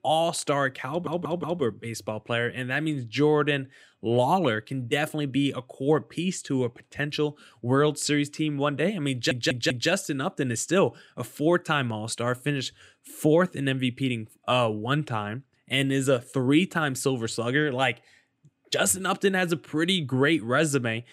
all-star caliber baseball player. And that means Jordan Lawler can definitely be a core piece to a potential World Series team one day. I mean Justin Upton is still a four time all-star, finished fourth in MVP uh one time and is a three time silver slugger. Like Justin Upton has a pretty great resume.